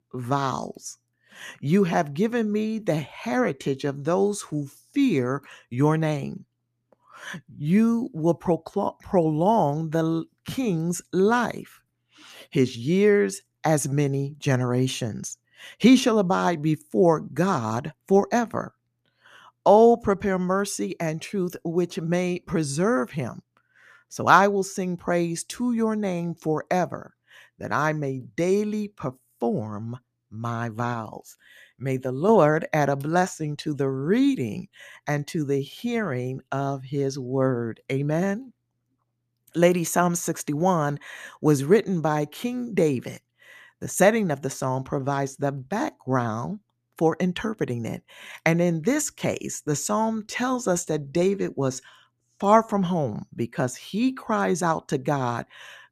vows. You have given me the heritage of those who fear your name. You will procl- prolong the king's life, his years as many generations he shall abide before god forever o oh, prepare mercy and truth which may preserve him so i will sing praise to your name forever that i may daily perform my vows may the lord add a blessing to the reading and to the hearing of his word amen lady psalm 61 was written by king david the setting of the psalm provides the background for interpreting it. And in this case, the psalm tells us that David was far from home because he cries out to God,